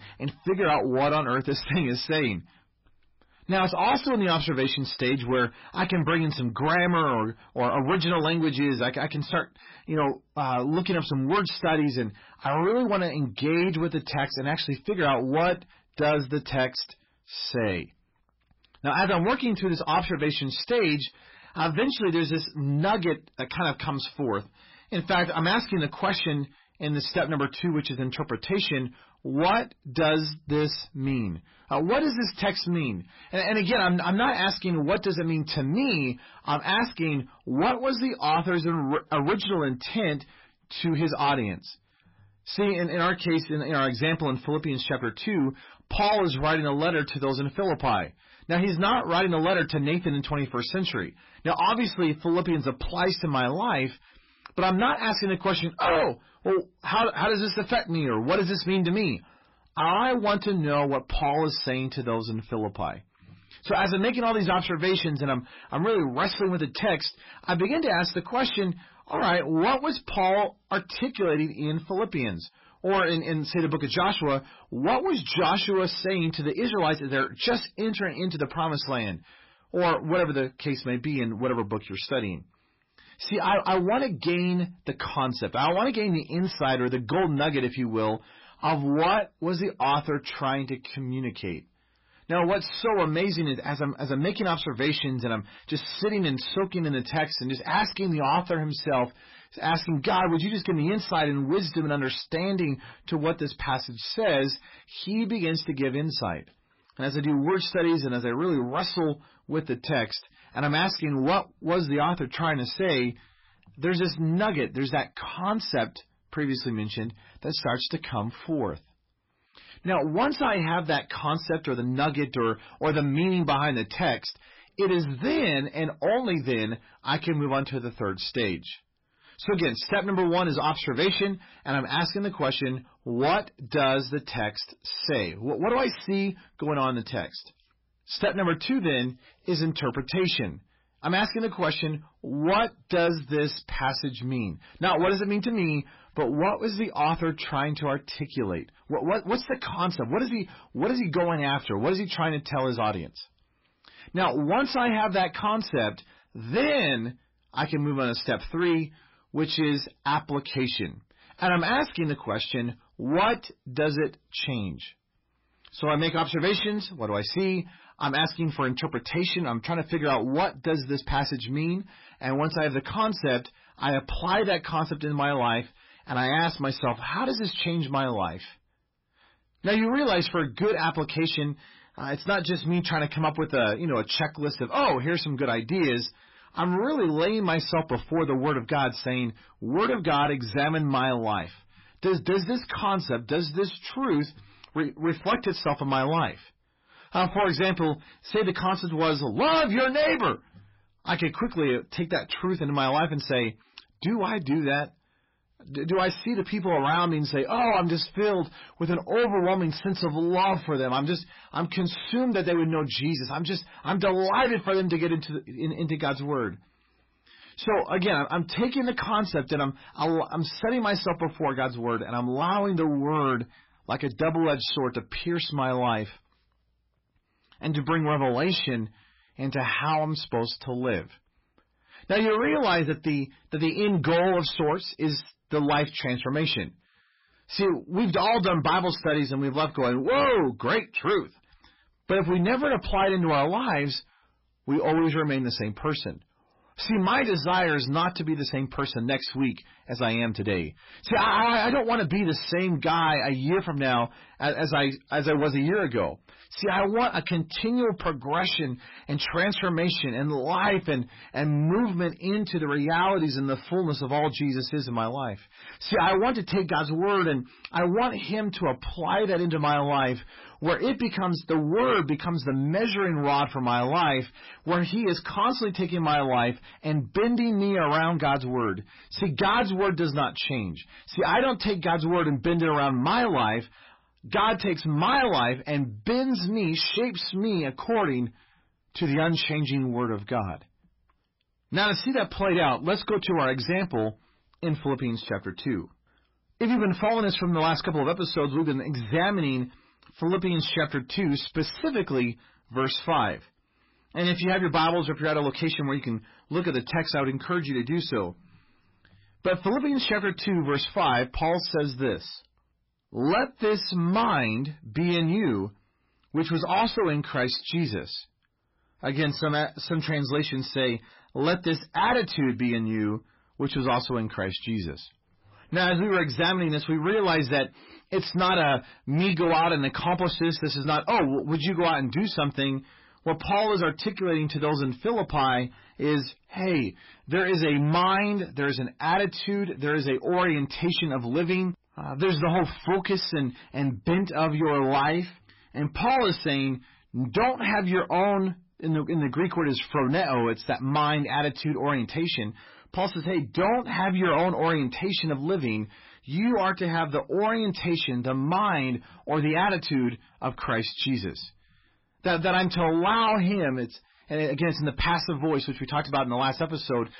and figure out what on earth this thing is saying. Now it's also in the observation stage where I can bring in some grammar or, or original languages. I, I can start you know uh, looking up some word studies and I really want to engage with the text and actually figure out what does the text say. Now as I'm working through this observation stage, uh, eventually there's this nugget that kind of comes forth. In fact, I'm asking the question in the step number two, which is interpretation, What does this mean? Uh, what does this text mean? And, and again, I'm, I'm not asking what does it mean to me. I'm asking what was the author's original intent to his audience. See, in, in our case, in, in our example in Philippians chapter two, Paul is writing a letter to those in Philippi. Now he's not writing a letter to Nathan in 21st century. Now obviously Philippians applies to my life, but I'm not asking the question, Oh, well, how how does this affect me, or what does this mean to me? i want to know what paul is saying to those in philippi so as i'm making all these observations and i'm, I'm really wrestling with the text i begin to ask the question all right what was paul articulating in philippians or in, in say the book of joshua what was joshua saying to the israelites as they're just entering into the promised land or whatever the case may be in whatever book you're studying see i, I want to gain the concept i want to gain the insider the gold nugget if you will of what was the author trying to communicate? Now what's so amazing is as I'm, as I'm making observations and I'm just sitting and soaking in the text and just asking the author himself, asking God, would you just give me insight and wisdom and understanding to what this passage says, he begins to give insight. And as I do word studies and as I really wrestle with the text, and I'm asking, what was the author trying to say? There's this nugget, there's that concept previously mentioned that starts to come forth now once i have that concept or the nugget or, or the meaning behind the text it is then and only then i can move on to the third stage so again step number one is observation and i'm asking the question what does the text say what, what do i see going on in the text step number two then is interpretation i'm asking the question what does this passage mean now what does it mean to me but what was the author trying to articulate? What, what, what's the concept? What is, he, what is he going after? what is he trying to tell his audience? now, once i have that concept, then i can move on to step three, which is application. and i'm asking the question, what does it change? so i make observations. what do i see? i'm asking for interpretation. i'm trying to figure out what does this passage mean. and once i have the concept, i apply that concept in my life. And I ask myself, how does this change my life? Now you realize, for a good application, uh, it's not just me trying to come up with a you know a checklist of oh here's some good ideas. I'm really laying myself before the Word of God, saying, Word of God, examine my life. Does does this concept, does this truth, re- reflect itself in my life? Uh, for example, say the concept was love your neighbor. I could quickly take that truth into my life and say, do I do that? Do I see the people around me and say, "Oh, I'm just filled with an overwhelming sense of love for them. I'm just, I'm consumed that they would know Jesus. I'm just, I'm delighted for them to get into, the, in, into God's word." So again, I'm taking the concept and I'm, I'll, I'm setting myself before God's word and I'm allowing the word, like a double-edged sword, to pierce my life. And to bring revelation, into how I'm supposed to live. Now you realize that the, that the end goal of sorts is. The life transformation. See, we've all done Bible studies and we've left going, "Whoa, great truth!" But if we never apply it into our lives, we always remain the same person. See, my desire is not to be the same person next week as I am today. See, I, I, I don't want to be the same guy a year from now as, as I as I was a year ago. See, I want a continual progression and transformation in life and life and movement into the realities and the fullness of all Jesus is in my life. See, I want to take God's word and I want Him to apply that into my life where it becomes the word becomes the measuring rod for my life, where He is constantly taking my life and bending me around God's word. See, God's word does not change. See, I don't take God's word and bend it around my life. God takes my life and bends me, shapes me according to the unchanging word of God. Now, to see that played out, let's go to our example in Philippians chapter 2. If you've been following us from the last couple of episodes, we've been examining Philippians chapter 2, specifically verse 5. And if you have your Bibles or if you're at a location where you can look at the text, I would encourage you to do so. But Philippians chapter 2, verse 5, Paul says this let this mind be in you which was also in christ jesus again some, some translations say let this attitude be in you which was also in christ jesus now as we were examining this we realized that it's not a me go out and accomplish this this is not oh would you go out and do something what paul is articulating to those in philippi is hey there is a mind there is an attitude there is a orientation of living. Uh, there's the whole focus and and bent of your life, and Paul is saying, don't have your own. In the, in the Greek word is phroneo, it's that mind, attitude, orientation. Paul says, hey, don't have your own orientation of living. You are to have the orientation, the mind or the attitude of Christ Jesus. That that I'm to allow Him. It's and again, it's in the passive voice, which we talked about in the last episode.